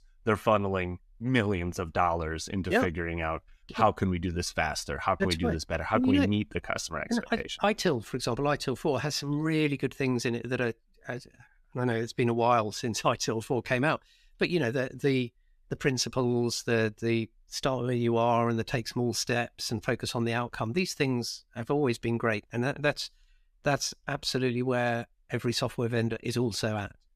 they're funneling millions of dollars into yeah. figuring out how can we do this faster, how can That's we do right. this better, how can you know, we meet the customer expectation. You know, ITIL, for example, ITIL four has some really good things in it that are. As, I know it's been a while since ITIL four came out, but you know the the. The principles, the the start where you are, and the take small steps and focus on the outcome. These things have always been great, and that, that's that's absolutely where every software vendor is also at.